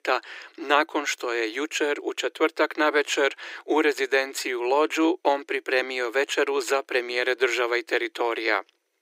nakon što je jučer u četvrtak navečer u rezidenciji u Lođu on pripremio večeru za premijere država i teritorija.